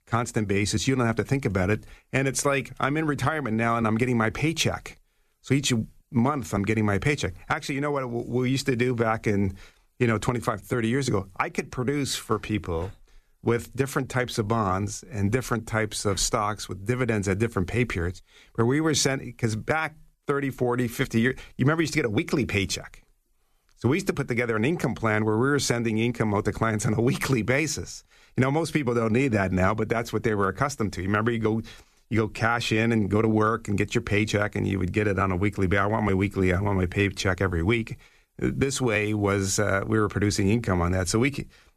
constant basis you don't have to think about it and it's like I'm in retirement now and I'm getting my paycheck so each month I'm getting my paycheck actually you know what we used to do back in you know 25 30 years ago I could produce for people with different types of bonds and different types of stocks with dividends at different pay periods where we were sent because back 30 40 50 years you remember you used to get a weekly paycheck. So we used to put together an income plan where we were sending income out to clients on a weekly basis. You know, most people don't need that now, but that's what they were accustomed to. You remember, you go, you go cash in and go to work and get your paycheck, and you would get it on a weekly basis. I want my weekly, I want my paycheck every week. This way was uh, we were producing income on that. So we,